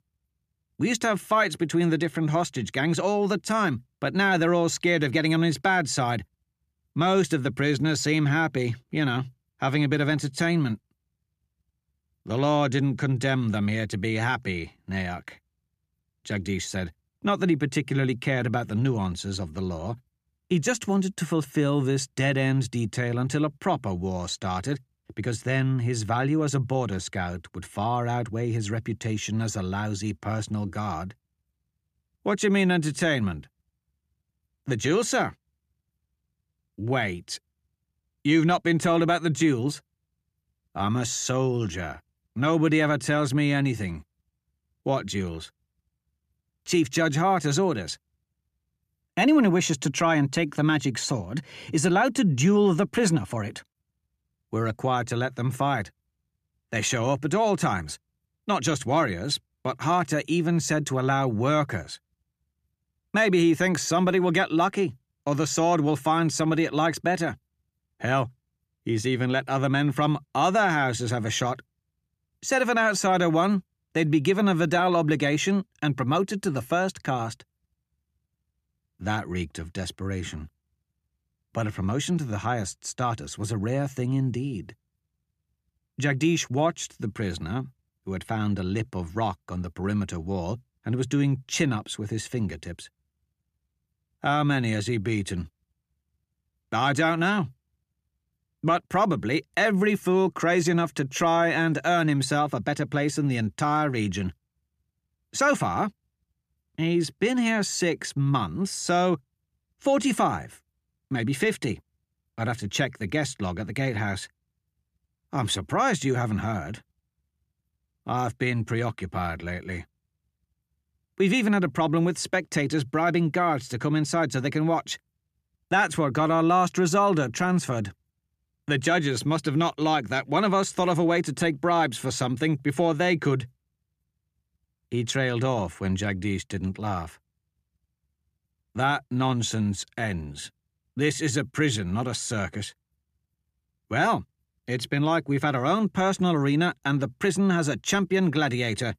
We used to have fights between the different hostage gangs all the time, but now they're all scared of getting on his bad side. Most of the prisoners seem happy, you know, having a bit of entertainment. The law didn't condemn them here to be happy, Nayak, Jagdish said, not that he particularly cared about the nuances of the law. He just wanted to fulfil this dead end detail until a proper war started, because then his value as a border scout would far outweigh his reputation as a lousy personal guard. What do you mean entertainment? The jewel, sir. Wait. You've not been told about the duels? I'm a soldier. Nobody ever tells me anything. What duels? Chief Judge Harter's orders. Anyone who wishes to try and take the magic sword is allowed to duel the prisoner for it. We're required to let them fight. They show up at all times. Not just warriors, but Harter even said to allow workers. Maybe he thinks somebody will get lucky or the sword will find somebody it likes better. Hell, he's even let other men from other houses have a shot. Said if an outsider won, they'd be given a Vidal obligation and promoted to the first caste. That reeked of desperation. But a promotion to the highest status was a rare thing indeed. Jagdish watched the prisoner, who had found a lip of rock on the perimeter wall and was doing chin-ups with his fingertips. How many has he beaten? I don't know. But probably every fool crazy enough to try and earn himself a better place in the entire region. So far, he's been here six months, so 45, maybe 50. I'd have to check the guest log at the gatehouse. I'm surprised you haven't heard. I've been preoccupied lately. We've even had a problem with spectators bribing guards to come inside so they can watch. That's what got our last resalder transferred. The judges must have not liked that. One of us thought of a way to take bribes for something before they could. He trailed off when Jagdish didn't laugh. That nonsense ends. This is a prison, not a circus. Well, it's been like we've had our own personal arena and the prison has a champion gladiator.